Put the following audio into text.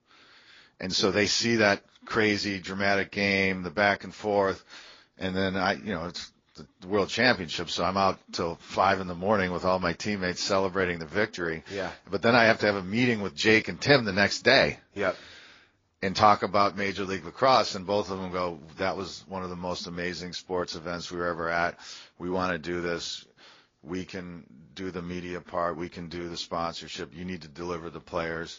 and so they see that crazy dramatic game, the back and forth, and then I, you know, it's the world championship. So I'm out till five in the morning with all my teammates celebrating the victory. Yeah. But then I have to have a meeting with Jake and Tim the next day. Yep. And talk about Major League Lacrosse and both of them go, that was one of the most amazing sports events we were ever at. We wanna do this. We can do the media part. We can do the sponsorship. You need to deliver the players.